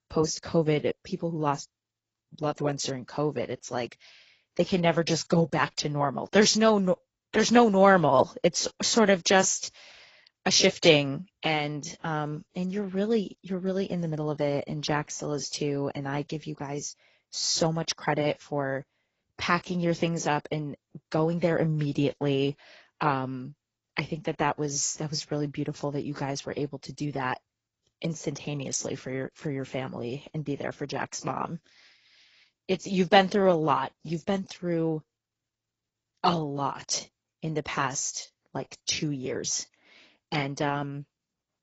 post covid people who lost loved ones during covid it's like they can never just go back to normal there's no, no- there's no normal. It's sort of just a shifting. And um and you're really you're really in the middle of it and Jack still is too. And I give you guys so much credit for packing your things up and going there immediately. Um I think that, that was that was really beautiful that you guys were able to do that instantaneously for your for your family and be there for Jack's mom. It's, you've been through a lot. You've been through a lot. In the past, like two years, and um,